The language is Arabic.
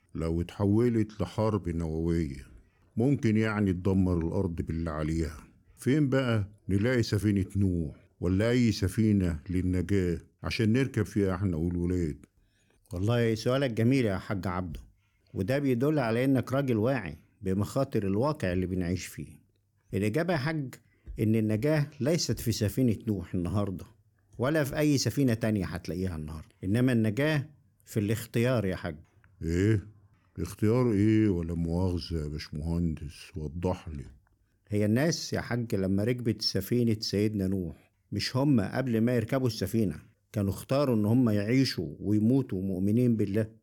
لو اتحولت لحرب نووية ممكن يعني تدمر الأرض باللي عليها فين بقى نلاقي سفينة نوح ولا أي سفينة للنجاة عشان نركب فيها إحنا والولاد والله سؤالك جميل يا حاج عبده وده بيدل على إنك راجل واعي بمخاطر الواقع اللي بنعيش فيه الإجابة يا حج إن النجاة ليست في سفينة نوح النهاردة ولا في أي سفينة تانية هتلاقيها النهاردة إنما النجاة في الاختيار يا حج إيه؟ الإختيار إيه؟ ولا مؤاخذة يا مهندس وضح لي هي الناس يا حج لما ركبت سفينة سيدنا نوح مش هم قبل ما يركبوا السفينة كانوا اختاروا إن هم يعيشوا ويموتوا مؤمنين بالله